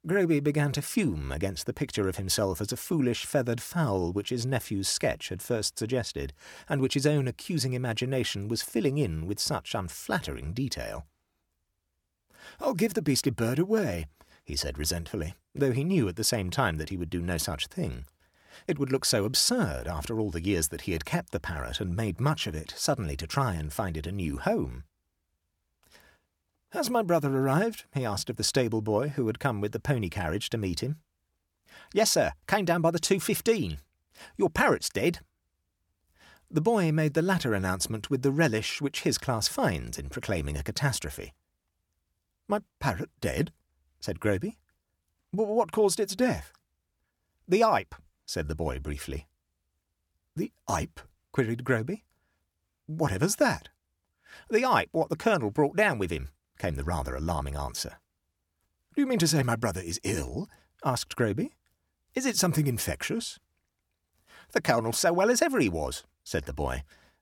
groby began to fume against the picture of himself as a foolish feathered fowl which his nephew's sketch had first suggested, and which his own accusing imagination was filling in with such unflattering detail. "i'll give the beastly bird away," he said resentfully, though he knew at the same time that he would do no such thing. It would look so absurd after all the years that he had kept the parrot and made much of it suddenly to try and find it a new home. "'Has my brother arrived?' he asked of the stable-boy who had come with the pony-carriage to meet him. "'Yes, sir. Came down by the 2.15. Your parrot's dead.' The boy made the latter announcement with the relish which his class finds in proclaiming a catastrophe. "'My parrot dead?' said Groby. "'What caused its death?' "'The Ipe.' said the boy briefly. "the ipe?" queried groby. "whatever's that?" "the ipe what the colonel brought down with him," came the rather alarming answer. "do you mean to say my brother is ill?" asked groby. "is it something infectious?" "the colonel's so well as ever he was," said the boy,